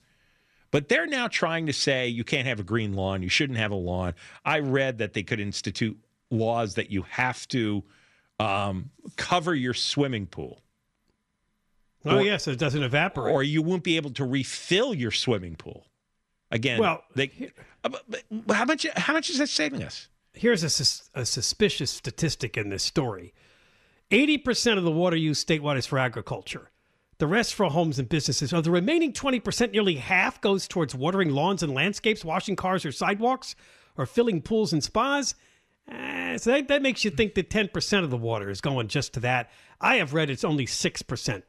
But they're now trying to say you can't have a green lawn. You shouldn't have a lawn. I read that they could institute laws that you have to um, cover your swimming pool. Oh yes, yeah, so it doesn't evaporate. Or you won't be able to refill your swimming pool again. Well, they, here, how much? How much is that saving us? Here's a, a suspicious statistic in this story: eighty percent of the water used statewide is for agriculture; the rest for homes and businesses. Of so the remaining twenty percent, nearly half goes towards watering lawns and landscapes, washing cars or sidewalks, or filling pools and spas. Uh, so that, that makes you think that ten percent of the water is going just to that. I have read it's only six percent